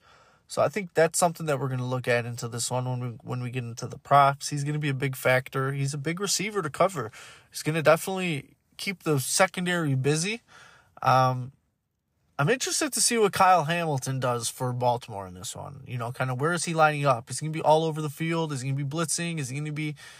so I think that's something that we're going to look at into this one when we when we get into the props. He's going to be a big factor. He's a big receiver to cover. He's going to definitely keep the secondary busy. Um, I'm interested to see what Kyle Hamilton does for Baltimore in this one. You know, kind of where is he lining up? Is he going to be all over the field? Is he going to be blitzing? Is he going to be